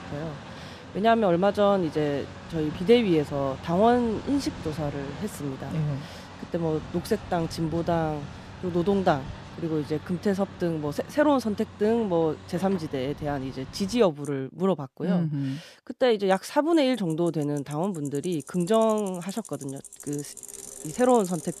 왜냐하면 얼마 전 이제 저희 비대위에서 당원 인식 조사를 했습니다. 네. 그때 뭐 녹색당, 진보당, 그리고 노동당, 그리고 이제 금태섭 등뭐 새로운 선택 등뭐 제3지대에 대한 이제 지지 여부를 물어봤고요. 음흠. 그때 이제 약 4분의 1 정도 되는 당원분들이 긍정하셨거든요. 그, 이 새로운 선택